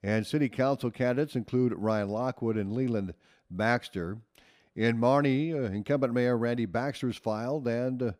and city council candidates include Ryan Lockwood and Leland Baxter. In Marnie, uh, incumbent mayor Randy Baxter has filed, and uh,